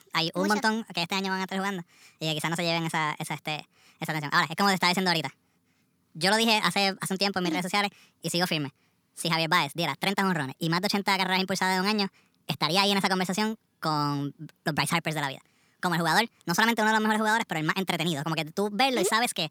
hay un Mucho. montón que este año van a estar jugando. Y que quizás no se lleven esa, esa, este, esa atención. Ahora, es como te estaba diciendo ahorita. Yo lo dije hace, hace un tiempo en mis uh-huh. redes sociales y sigo firme. Si Javier Baez diera 30 honrones y más de 80 carreras impulsadas de un año, estaría ahí en esa conversación con los Bryce Harpers de la vida como el jugador no solamente uno de los mejores jugadores pero el más entretenido como que tú verlo uh-huh. y sabes que